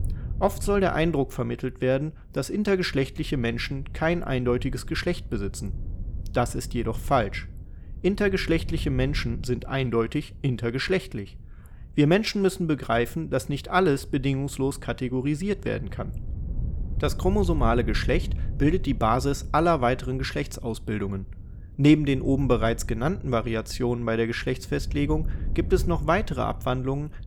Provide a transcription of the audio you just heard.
Oft soll der Eindruck vermittelt werden, dass intergeschlechtliche Menschen kein eindeutiges Geschlecht besitzen. Das ist jedoch falsch. Intergeschlechtliche Menschen sind eindeutig intergeschlechtlich. Wir Menschen müssen begreifen, dass nicht alles bedingungslos kategorisiert werden kann. Das chromosomale Geschlecht bildet die Basis aller weiteren Geschlechtsausbildungen. Neben den oben bereits genannten Variationen bei der Geschlechtsfestlegung gibt es noch weitere Abwandlungen,